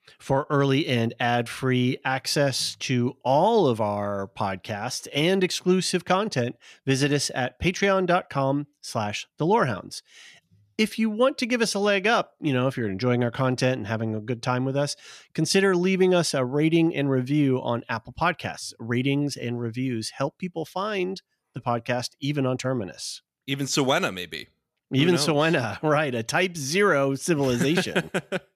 For early and ad-free access to all of our podcasts and exclusive content, visit us at patreon.com/slash the lorehounds. If you want to give us a leg up, you know, if you're enjoying our content and having a good time with us, consider leaving us a rating and review on Apple Podcasts. Ratings and reviews help people find the podcast even on Terminus. Even Suwena, maybe. Who even Suwena, right, a type zero civilization.